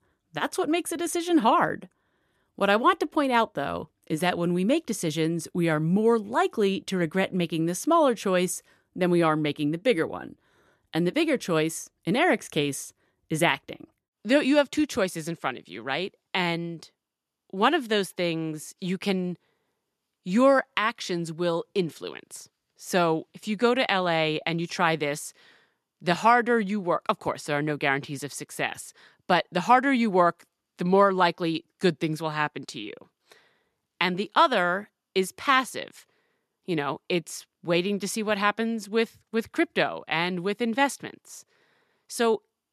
That's what makes a decision hard. What I want to point out though is that when we make decisions, we are more likely to regret making the smaller choice than we are making the bigger one. And the bigger choice in Eric's case is acting. Though you have two choices in front of you, right? And one of those things you can, your actions will influence. So if you go to LA and you try this, the harder you work, of course, there are no guarantees of success, but the harder you work, the more likely good things will happen to you. And the other is passive, you know, it's waiting to see what happens with, with crypto and with investments. So